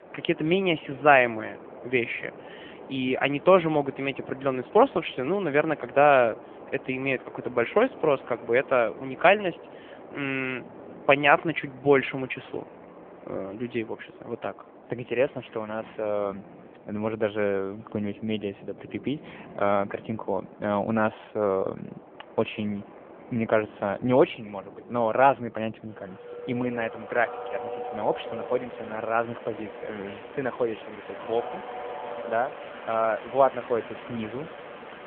какие-то менее осязаемые вещи. И они тоже могут иметь определенный спрос в обществе. Ну, наверное, когда это имеет какой-то большой спрос, как бы эта уникальность м- понятно чуть большему числу э- людей в обществе. Вот так. Так интересно, что у нас. Э- может даже какой-нибудь медиа сюда прикрепить э, картинку э, У нас э, очень, мне кажется, не очень может быть, но разные понятия уникальности. И мы на этом графике относительно общества находимся на разных позициях. Mm-hmm. Ты находишься где-то сбоку, да, э, Влад находится снизу,